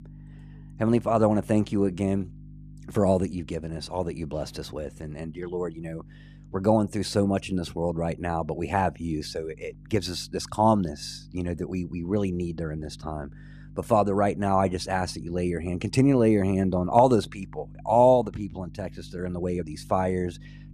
Heavenly Father, I want to thank you again for all that you've given us, all that you blessed us with. And, and dear Lord, you know we're going through so much in this world right now, but we have you, so it gives us this calmness, you know, that we we really need during this time. But father right now i just ask that you lay your hand continue to lay your hand on all those people all the people in texas that are in the way of these fires